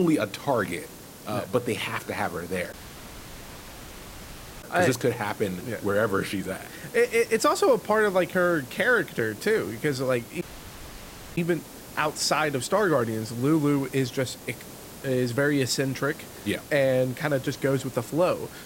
a target uh, yeah. but they have to have her there cuz this could happen yeah. wherever she's at it, it, it's also a part of like her character too because like even outside of star guardians lulu is just is very eccentric yeah. and kind of just goes with the flow.